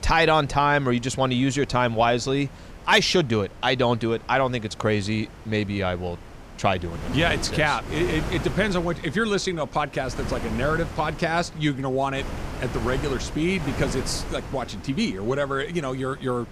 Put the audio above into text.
tight on time or you just want to use your time wisely, I should do it. I don't do it. I don't think it's crazy. Maybe I will. Try doing it. Yeah, it's it cap. It, it, it depends on what. If you're listening to a podcast that's like a narrative podcast, you're going to want it at the regular speed because it's like watching TV or whatever. You know, you're you're